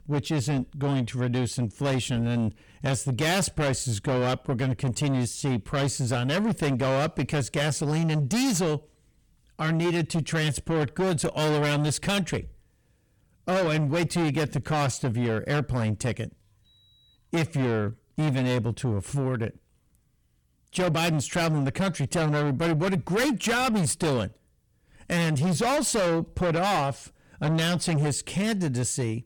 which isn't going to reduce inflation. And as the gas prices go up, we're going to continue to see prices on everything go up because gasoline and diesel are needed to transport goods all around this country. Oh, and wait till you get the cost of your airplane ticket, if you're even able to afford it. Joe Biden's traveling the country telling everybody what a great job he's doing. And he's also put off announcing his candidacy,